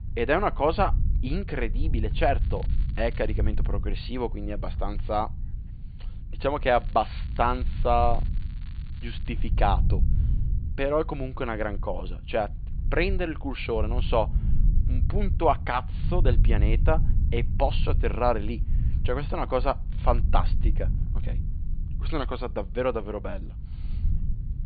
Ed è una cosa incredibile, certo. È caricamento progressivo, quindi è abbastanza... Diciamo che è abbastanza giustificato. Però è comunque una gran cosa. Cioè, prendere il cursore, non so, un punto a cazzo del pianeta e posso atterrare lì. Cioè, questa è una cosa fantastica. Ok? Questa è una cosa davvero, davvero bella.